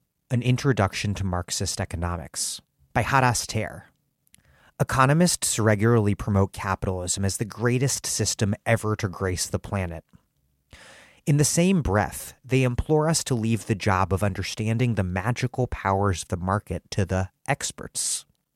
An Introduction to Marxist Economics by Haras Ter. Economists regularly promote capitalism as the greatest system ever to grace the planet. In the same breath, they implore us to leave the job of understanding the magical powers of the market to the experts.